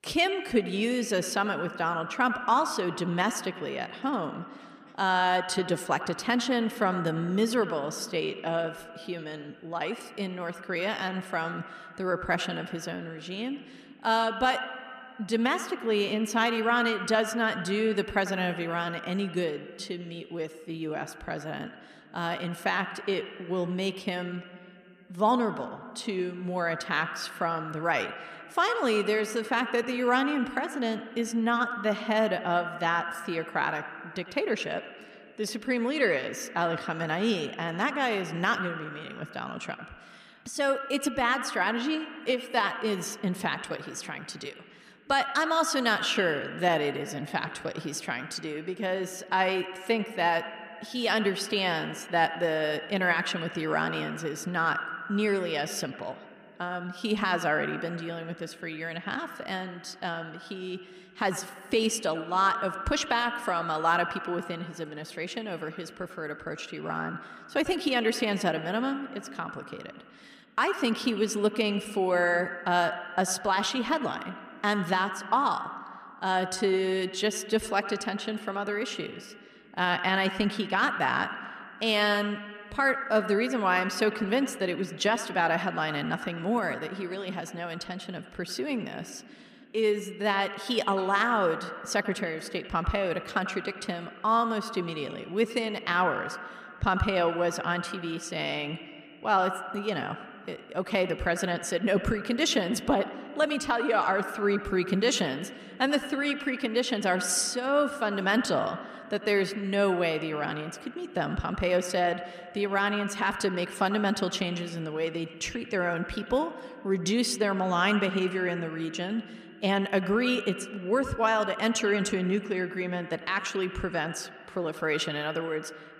Kim could use a summit with Donald Trump also domestically at home uh, to deflect attention from the miserable state of human life in North Korea and from the repression of his own regime. Uh, but Domestically, inside Iran, it does not do the president of Iran any good to meet with the U.S. president. Uh, in fact, it will make him vulnerable to more attacks from the right. Finally, there's the fact that the Iranian president is not the head of that theocratic dictatorship. The supreme leader is Ali Khamenei, and that guy is not going to be meeting with Donald Trump. So, it's a bad strategy if that is in fact what he's trying to do. But I'm also not sure that it is in fact what he's trying to do because I think that he understands that the interaction with the Iranians is not nearly as simple. Um, he has already been dealing with this for a year and a half, and um, he has faced a lot of pushback from a lot of people within his administration over his preferred approach to Iran. So I think he understands, at a minimum, it's complicated. I think he was looking for uh, a splashy headline, and that's all, uh, to just deflect attention from other issues. Uh, and I think he got that. And Part of the reason why I'm so convinced that it was just about a headline and nothing more, that he really has no intention of pursuing this, is that he allowed Secretary of State Pompeo to contradict him almost immediately. Within hours, Pompeo was on TV saying, well, it's, you know. Okay, the president said no preconditions, but let me tell you our three preconditions. And the three preconditions are so fundamental that there's no way the Iranians could meet them. Pompeo said the Iranians have to make fundamental changes in the way they treat their own people, reduce their malign behavior in the region. And agree it's worthwhile to enter into a nuclear agreement that actually prevents proliferation. In other words,